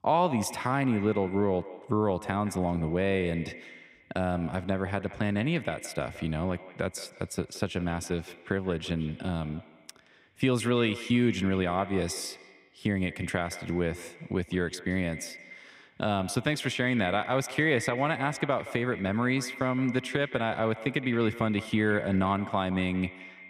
all these tiny little rural rural towns along the way and um, i've never had to plan any of that stuff you know like that's that's a, such a massive privilege and um, feels really huge and really obvious hearing it contrasted with with your experience um, so, thanks for sharing that. I, I was curious. I want to ask about favorite memories from the trip. And I, I would think it'd be really fun to hear a non climbing